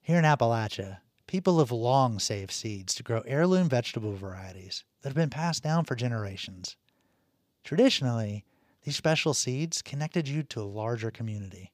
Here in Appalachia, people have long saved seeds to grow heirloom vegetable varieties that have been passed down for generations. Traditionally, these special seeds connected you to a larger community.